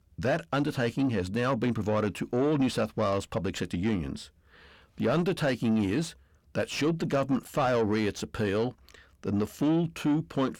That undertaking has now been provided to all New South Wales public sector unions. The undertaking is that should the Government fail re its appeal, then the full